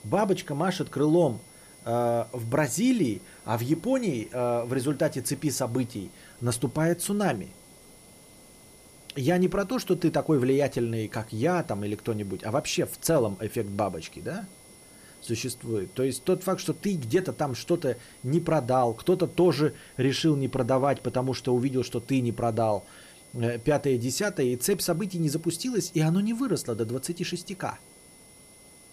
Бабочка машет крылом э, в Бразилии, а в Японии э, в результате цепи событий наступает цунами. Я не про то, что ты такой влиятельный, как я там или кто-нибудь, а вообще в целом эффект бабочки, да? существует. То есть тот факт, что ты где-то там что-то не продал, кто-то тоже решил не продавать, потому что увидел, что ты не продал пятое, десятое, и цепь событий не запустилась, и оно не выросло до 26к.